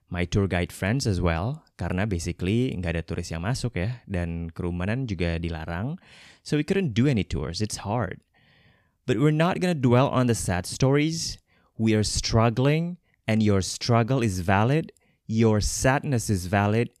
My tour guide friends as well, karena basically nggak ada turis yang masuk ya, dan kerumunan juga dilarang. So we couldn't do any tours, it's hard. But we're not gonna dwell on the sad stories. We are struggling and your struggle is valid. Your sadness is valid.